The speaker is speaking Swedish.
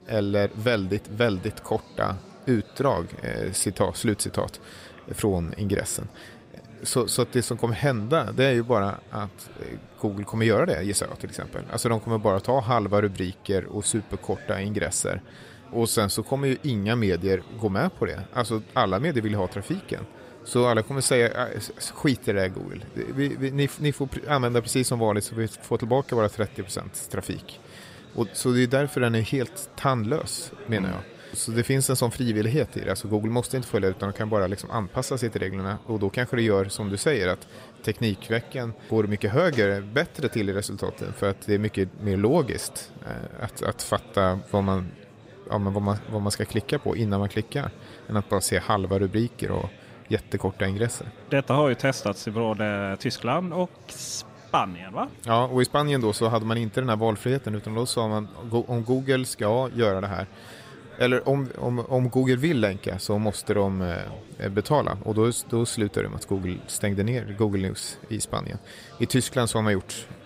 eller väldigt, väldigt korta utdrag, slutcitat. Eh, från ingressen. Så, så att det som kommer hända, det är ju bara att Google kommer göra det, gissar jag, till exempel. Alltså de kommer bara ta halva rubriker och superkorta ingresser. Och sen så kommer ju inga medier gå med på det. Alltså alla medier vill ha trafiken. Så alla kommer säga, skit i det här, Google. Vi, vi, ni, ni får använda precis som vanligt så vi får tillbaka våra 30% trafik. Och, så det är därför den är helt tandlös, menar jag. Mm. Så det finns en sån frivillighet i det. Alltså Google måste inte följa utan de kan bara liksom anpassa Passa sig till reglerna och då kanske det gör som du säger att Teknikveckan går mycket högre, bättre till i resultaten för att det är mycket mer logiskt att, att fatta vad man, ja, men vad, man, vad man ska klicka på innan man klickar. Än att bara se halva rubriker och jättekorta ingresser. Detta har ju testats i både Tyskland och Spanien va? Ja och i Spanien då så hade man inte den här valfriheten utan då sa man om Google ska göra det här eller om, om, om Google vill länka så måste de eh, betala och då, då slutar det med att Google stängde ner Google News i Spanien. I Tyskland så har man gjort